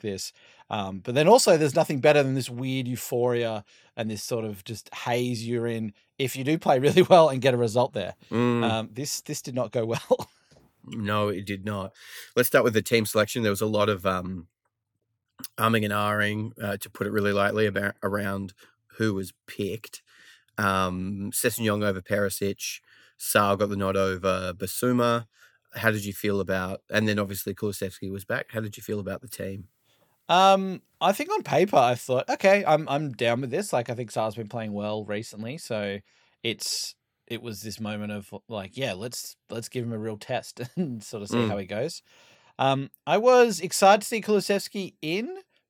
this, um, but then also there's nothing better than this weird euphoria and this sort of just haze you're in if you do play really well and get a result there mm. um, this This did not go well. no, it did not. Let's start with the team selection. There was a lot of um arming and Aring uh, to put it really lightly about around who was picked. Um, Young over Perisic. Sar got the nod over Basuma. How did you feel about and then obviously Kulisevsky was back? How did you feel about the team? Um, I think on paper I thought, okay, I'm I'm down with this. Like, I think sar has been playing well recently, so it's it was this moment of like, yeah, let's let's give him a real test and sort of see mm. how he goes. Um, I was excited to see Kulisevsky in,